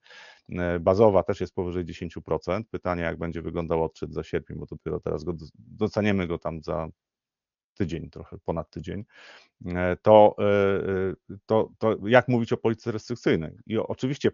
10%, bazowa też jest powyżej 10%, pytanie jak będzie wyglądał odczyt za sierpień, bo to dopiero teraz go doceniemy go tam za tydzień trochę, ponad tydzień, to, to, to jak mówić o polityce restrykcyjnej? I oczywiście